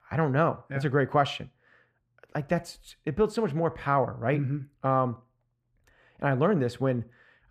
i don't know yeah. that's a great question like that's it builds so much more power right mm-hmm. um and i learned this when